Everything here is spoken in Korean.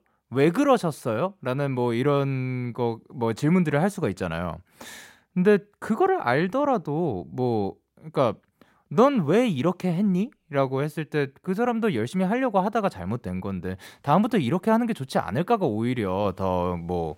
왜 그러셨어요? 라는 뭐 이런 거, 뭐 질문들을 할 수가 있잖아요. 근데 그거를 알더라도 뭐, 그러니까. 넌왜 이렇게 했니? 라고 했을 때그 사람도 열심히 하려고 하다가 잘못된 건데, 다음부터 이렇게 하는 게 좋지 않을까가 오히려 더 뭐,